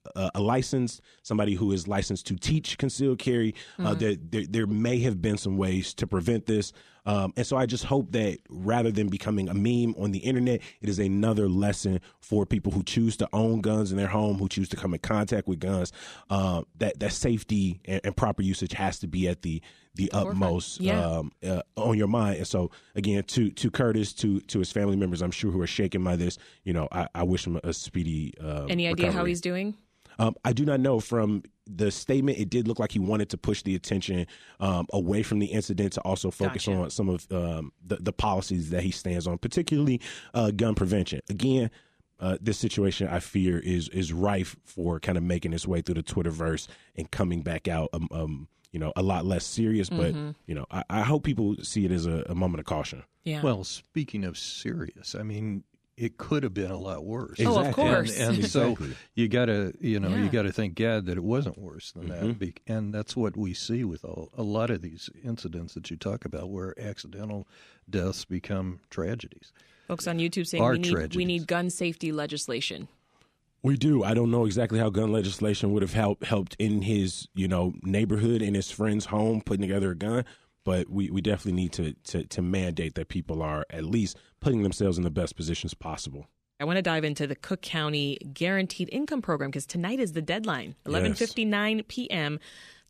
uh, a licensed, somebody who is licensed to teach concealed carry, uh, mm-hmm. that there, there, there may have been some ways to prevent this. Um, and so I just hope that rather than becoming a meme on the internet, it is another lesson for people who choose to own guns in their home, who choose to come in contact with guns uh, that that safety and, and proper usage has to be at the the, the utmost yeah. um, uh, on your mind and so again to to curtis to to his family members i'm sure who are shaken by this you know I, I wish him a speedy uh, any idea recovery. how he's doing? Um, I do not know from the statement. It did look like he wanted to push the attention um, away from the incident to also focus gotcha. on some of um, the, the policies that he stands on, particularly uh, gun prevention. Again, uh, this situation I fear is is rife for kind of making its way through the Twitterverse and coming back out, um, um, you know, a lot less serious. Mm-hmm. But you know, I, I hope people see it as a, a moment of caution. Yeah. Well, speaking of serious, I mean it could have been a lot worse exactly. Oh, of course and, and exactly. so you got to you know yeah. you got to thank god that it wasn't worse than mm-hmm. that and that's what we see with all, a lot of these incidents that you talk about where accidental deaths become tragedies. folks on youtube saying we need, we need gun safety legislation we do i don't know exactly how gun legislation would have helped helped in his you know neighborhood and his friend's home putting together a gun. But we, we definitely need to, to, to mandate that people are at least putting themselves in the best positions possible. I wanna dive into the Cook County Guaranteed Income Program because tonight is the deadline. Eleven yes. fifty nine PM